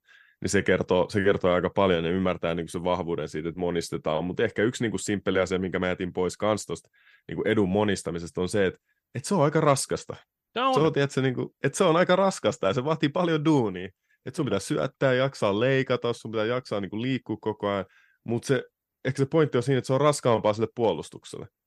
niin se kertoo, se kertoo aika paljon ja ymmärtää sen niin vahvuuden siitä, että monistetaan. Mutta ehkä yksi niin simppeli asia, minkä mä jätin pois kans tosta, niin edun monistamisesta, on se, että, että se on aika raskasta. On. Sä, että se, että se, että se on aika raskasta, ja se vaatii paljon duunia. että sun pitää syöttää, jaksaa leikata, sun pitää jaksaa niin liikkua koko ajan, mutta se, ehkä se pointti on siinä, että se on raskaampaa sille puolustukselle.